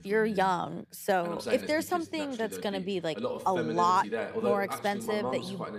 you're young. So if there's something that's going to be like a lot more expensive that you